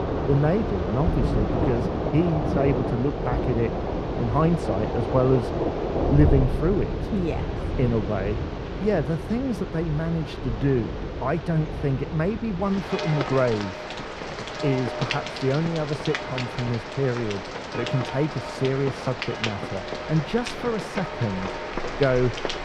than they do and obviously because he's able to look back at it in hindsight as well as living through it. Yes, in a way yeah the things that they managed to do I don't think it may be one foot in the grave is perhaps the only other sitcom from this period that can take a serious subject matter and just for a second go